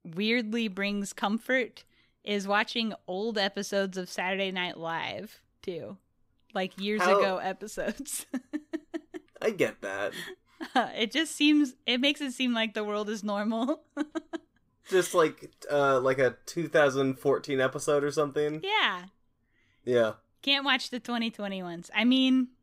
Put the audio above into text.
weirdly brings comfort is watching old episodes of Saturday Night Live, too. Like years How? ago episodes. I get that. Uh, it just seems it makes it seem like the world is normal. just like uh like a 2014 episode or something. Yeah. Yeah. Can't watch the 2021s. I mean,